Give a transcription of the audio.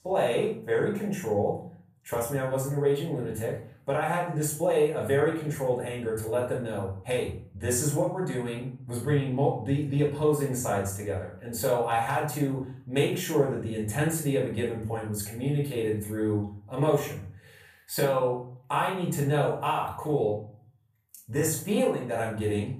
very controlled. Trust me, I wasn't a raging lunatic, but I had to display a very controlled anger to let them know, Hey, this is what we're doing was bringing mo- the, the opposing sides together. And so I had to make sure that the intensity of a given point was communicated through emotion. So I need to know, ah, cool. This feeling that I'm getting